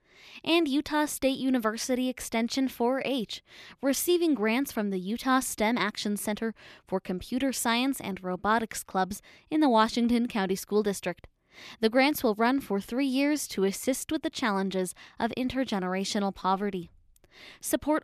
and Utah State University Extension 4H, receiving grants from the Utah STEM Action Center for Computer Science and Robotics Clubs in the Washington County School District. The grants will run for three years to assist with the challenges of intergenerational poverty. Support